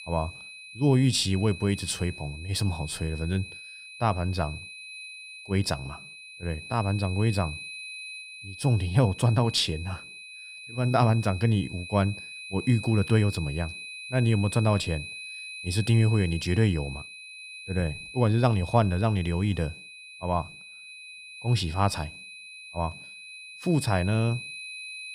好吧。如果预期我也不会一直吹捧，没什么好吹的，反正大盘涨归涨嘛，对不对？大盘涨归涨。你重点要我赚到钱呐、啊，一般大盘涨跟你无关。我预估的队友怎么样？那你有没有赚到钱？你是订阅会员，你绝对有嘛，对不对？不管是让你换的，让你留意的，好不好？恭喜发财，好吧？复彩呢？好